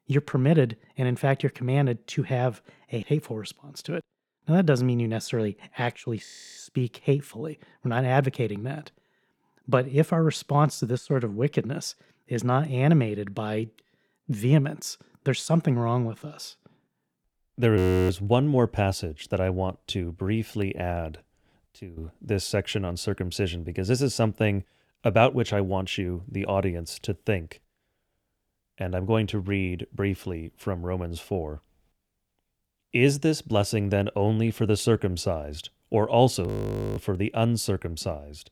you're permitted, and in fact, you're commanded to have a hateful response to it. Now, that doesn't mean you necessarily actually speak hatefully. We're not advocating that. But if our response to this sort of wickedness is not animated by vehemence, There's something wrong with us. There is one more passage that I want to briefly add to this section on circumcision, because this is something about which I want you, the audience, to think. And I'm going to read briefly from Romans 4. Is this blessing then only for the circumcised, or also for the uncircumcised?